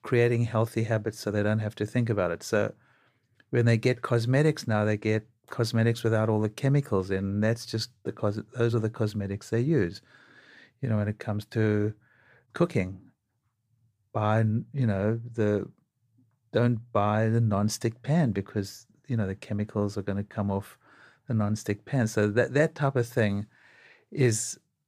creating healthy habits so they don't have to think about it. So when they get cosmetics now, they get cosmetics without all the chemicals in, and that's just because those are the cosmetics they use. You know, when it comes to cooking, buy, you know the don't buy the non-stick pan because you know the chemicals are going to come off the non-stick pan. So that, that type of thing is